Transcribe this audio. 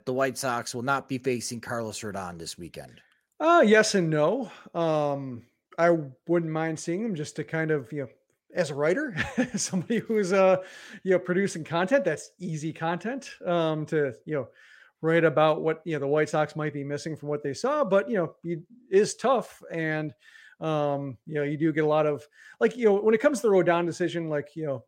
the White Sox will not be facing Carlos Rodon this weekend? Uh, yes and no. Um I wouldn't mind seeing him just to kind of, you know, as a writer, somebody who is uh, you know, producing content that's easy content um to, you know, write about what, you know, the White Sox might be missing from what they saw, but you know, he is tough and um, you know, you do get a lot of like, you know, when it comes to the Rodon decision like, you know,